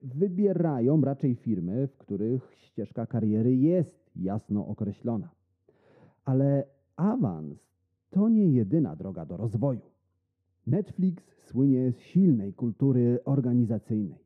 wybierają raczej firmy, w których ścieżka kariery jest jasno określona. Ale awans to nie jedyna droga do rozwoju. Netflix słynie z silnej kultury organizacyjnej.